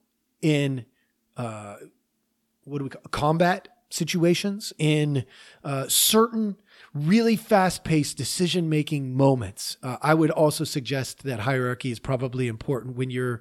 in uh, what do we call it, combat situations, in uh, certain, Really fast paced decision making moments. Uh, I would also suggest that hierarchy is probably important when you're